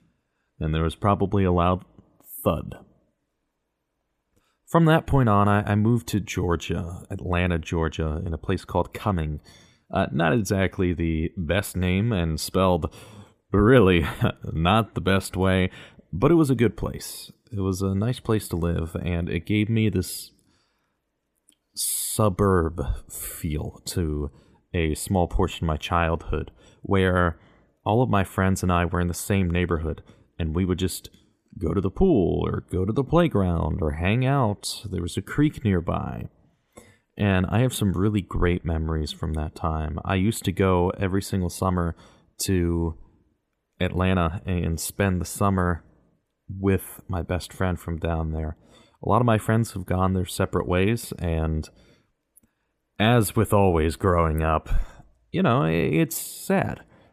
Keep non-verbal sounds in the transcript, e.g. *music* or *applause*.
and there was probably a loud thud. From that point on, I, I moved to Georgia, Atlanta, Georgia, in a place called Cumming. Uh, not exactly the best name, and spelled really *laughs* not the best way, but it was a good place. It was a nice place to live, and it gave me this suburb feel to. A small portion of my childhood where all of my friends and I were in the same neighborhood and we would just go to the pool or go to the playground or hang out. There was a creek nearby. And I have some really great memories from that time. I used to go every single summer to Atlanta and spend the summer with my best friend from down there. A lot of my friends have gone their separate ways and. As with always growing up, you know, it's sad.